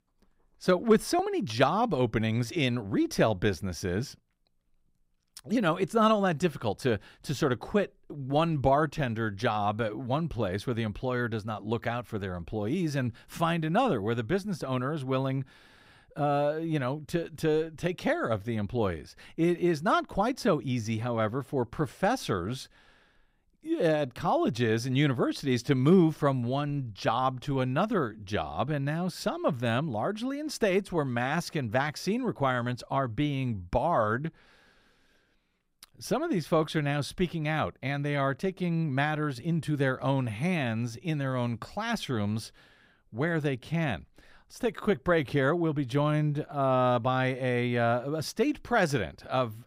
So with so many job openings in retail businesses, you know, it's not all that difficult to to sort of quit one bartender job at one place where the employer does not look out for their employees and find another where the business owner is willing, uh, you know, to, to take care of the employees. It is not quite so easy, however, for professors at colleges and universities to move from one job to another job. And now, some of them, largely in states where mask and vaccine requirements are being barred, some of these folks are now speaking out and they are taking matters into their own hands in their own classrooms where they can let's take a quick break here we'll be joined uh, by a, uh, a state president of uh,